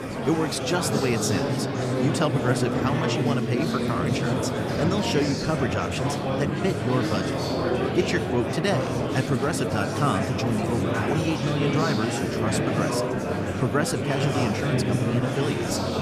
It works just the way it sounds. You tell Progressive how much you want to pay for car insurance, and they'll show you coverage options that fit your budget. Get your quote today at progressive.com to join the over 28 million drivers who trust Progressive. Progressive Casualty Insurance Company and Affiliates.